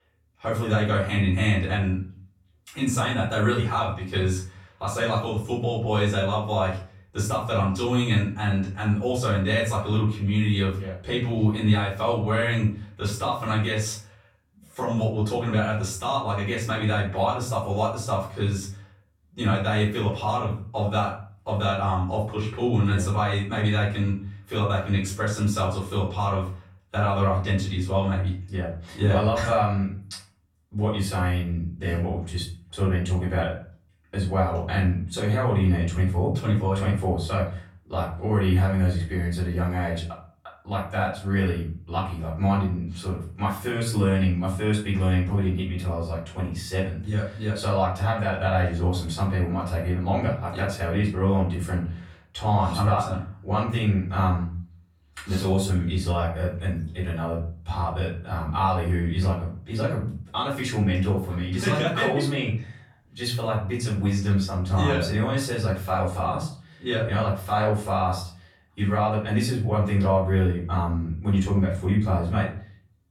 hopefully they go hand in hand. And in saying that, they really have because I say like all the football boys, they love like the stuff that I'm doing, and and and also in there, it's like a little community of yeah. people in the AFL wearing the stuff, and I guess. From what we we're talking about at the start, like I guess maybe they buy the stuff or like the stuff because you know they feel a part of of that of that um of push pull, and it's yeah. the way maybe they can feel like they can express themselves or feel a part of that other identity as well. Maybe yeah, yeah. I love um what you're saying there yeah. and what we've just sort of been talking about as well. And so, how old are you now? Twenty four. Twenty four. Yeah. Twenty four. So, like already having those experiences at a young age. Like that's really lucky. Like mine didn't sort of my first learning, my first big learning probably didn't hit me until I was like twenty seven. Yeah, yeah. So like to have that at that age is awesome. Some people might take even longer. Like yep. that's how it is. We're all in different times. One hundred percent. One thing um, that's awesome is like, a, and even another part that um, Ali, who is like a he's like an unofficial mentor for me, just like okay. calls me just for like bits of wisdom sometimes, yep. and he always says like fail fast. Yeah, you know, like fail fast. You'd rather, and this is one thing that I really, um, when you're talking about footy players, mate,